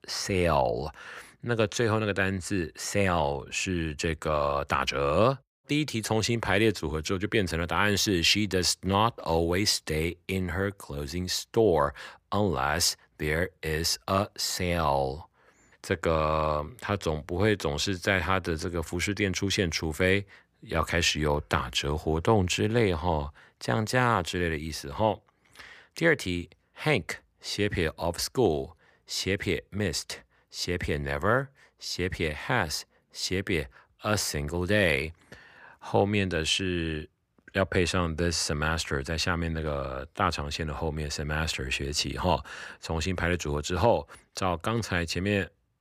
sale 那个最后那个单词 sale she does not always stay in her clothing store unless There is a sale，这个他总不会总是在他的这个服饰店出现，除非要开始有打折活动之类哈，降价之类的意思哈。第二题，Hank 斜撇 of school 斜撇 missed 斜撇 never 斜撇 has 斜撇 a single day，后面的是。要配上 this semester，在下面那个大长线的后面 semester 学期哈，重新排列组合之后，照刚才前面